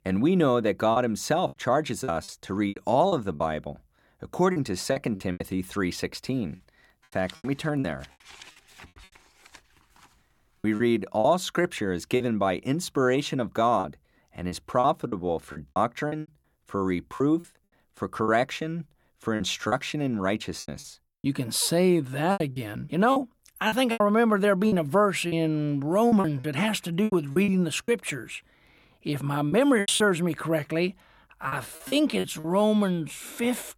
and we know that god himself charges us to read all of the bible according to second timothy three sixteen in fact let me turn there we read all scripture is given by inspiration of god and is profitable for doctrine for reproof for correction for instruction in righteousness. you can say that again you know. I think I remember there being a verse in Romans that has to do with reading the scriptures. If my memory serves me correctly, I think it's Romans